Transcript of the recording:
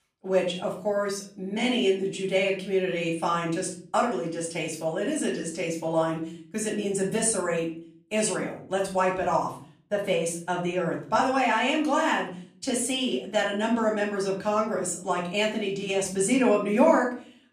which, of course, many in the Judea community find just utterly distasteful. It is a distasteful line because it means eviscerate Israel, let's wipe it off. The face of the earth. By the way, I am glad to see that a number of members of Congress, like Anthony D. Esposito of New York,